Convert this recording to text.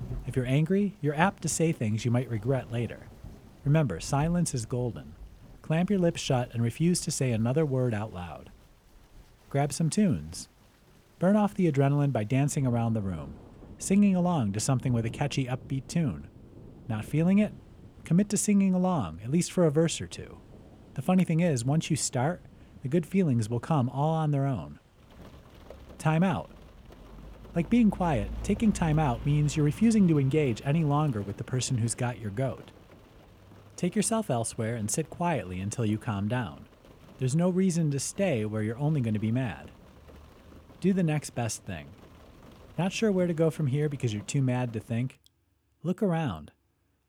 If you're angry, you're apt to say things you might regret later. Remember, silence is golden. Clamp your lips shut and refuse to say another word out loud. Grab some tunes. Burn off the adrenaline by dancing around the room, singing along to something with a catchy upbeat tune. Not feeling it? Commit to singing along, at least for a verse or two. The funny thing is, once you start, the good feelings will come all on their own. Time out. Like being quiet, taking time out means you're refusing to engage any longer with the person who's got your goat. Take yourself elsewhere and sit quietly until you calm down. There's no reason to stay where you're only going to be mad. Do the next best thing. Not sure where to go from here because you're too mad to think? Look around.